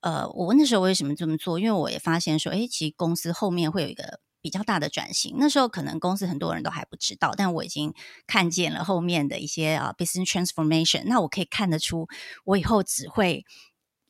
呃，我问那时候为什么这么做，因为我也发现说，诶其实公司后面会有一个比较大的转型。那时候可能公司很多人都还不知道，但我已经看见了后面的一些啊、呃、，business transformation。那我可以看得出，我以后只会